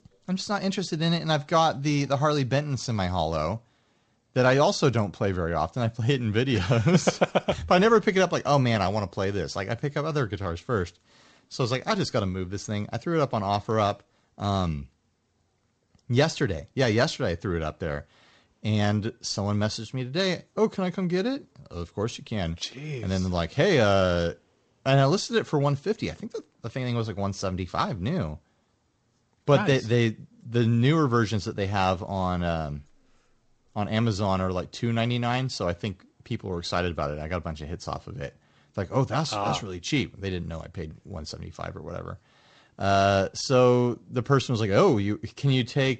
I'm just not interested in it. And I've got the, the Harley Benton semi Hollow that I also don't play very often. I play it in videos. but I never pick it up like, oh man, I want to play this. Like, I pick up other guitars first. So I was like, I just got to move this thing. I threw it up on offer up um, yesterday. Yeah, yesterday I threw it up there. And someone messaged me today. Oh, can I come get it? Oh, of course you can. Jeez. And then they're like, "Hey," uh, and I listed it for one fifty. I think the, the thing was like one seventy five new. But nice. they, they, the newer versions that they have on um, on Amazon are like two ninety nine. So I think people were excited about it. I got a bunch of hits off of it. It's like, oh, that's ah. that's really cheap. They didn't know I paid one seventy five or whatever. Uh, so the person was like, "Oh, you can you